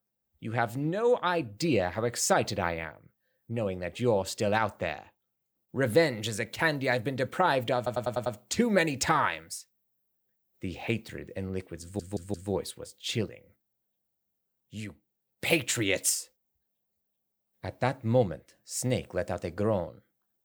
You have no idea how excited I am, knowing that you're still out there. Revenge is a candy I've been deprived of too many times! The hatred in Liquid's voice was chilling. You patriots! At that moment Snake let out a groan;